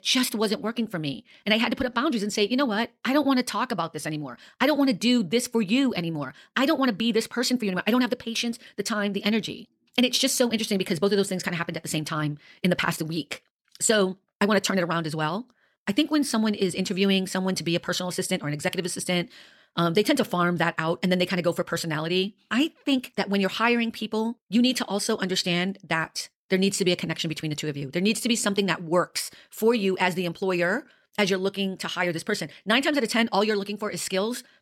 just wasn't working for me. And I had to put up boundaries and say, you know what? I don't want to talk about this anymore. I don't want to do this for you anymore. I don't want to be this person for you anymore. I don't have the patience, the time, the energy. And it's just so interesting because both of those things kind of happened at the same time in the past week. So, i want to turn it around as well i think when someone is interviewing someone to be a personal assistant or an executive assistant um, they tend to farm that out and then they kind of go for personality i think that when you're hiring people you need to also understand that there needs to be a connection between the two of you there needs to be something that works for you as the employer as you're looking to hire this person nine times out of 10 all you're looking for is skills